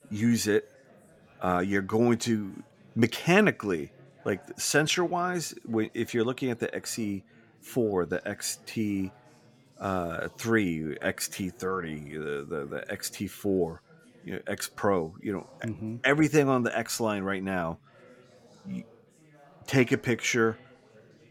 use it uh, you're going to mechanically, like sensor-wise, if you're looking at the XE4, the XT3, uh, XT30, the the, the XT4, X Pro, you know, XPro, you know mm-hmm. everything on the X line right now. You take a picture;